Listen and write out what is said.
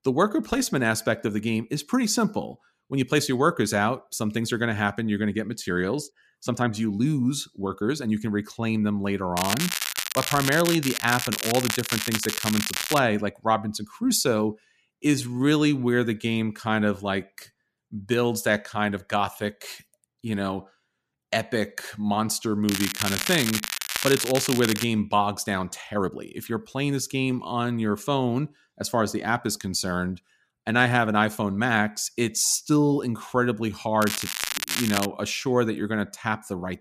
the worker placement aspect of the game is pretty simple when you place your workers out some things are going to happen you're going to get materials sometimes you lose workers and you can reclaim them later on but primarily the app and all the different things that come into play like Robinson Crusoe is really where the game kind of like builds that kind of gothic, you know, epic monster movie kind of thing, but it's also where the game bogs down terribly. If you're playing this game on your phone, as far as the app is concerned, and I have an iPhone Max, it's still incredibly hard to, you know, assure that you're going to tap the